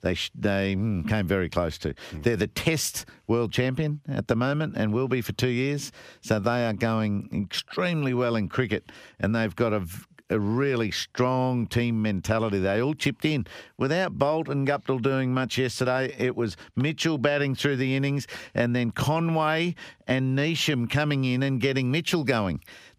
they sh- they mm, came very close to they're the test world champion at the moment and will be for 2 years so they are going extremely well in cricket and they've got a v- a really strong team mentality. They all chipped in. Without Bolt and Guptill doing much yesterday, it was Mitchell batting through the innings and then Conway and Nisham coming in and getting Mitchell going.